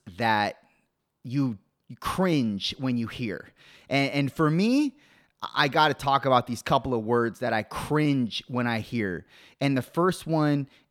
that you you cringe when you hear and, and for me i got to talk about these couple of words that i cringe when i hear and the first one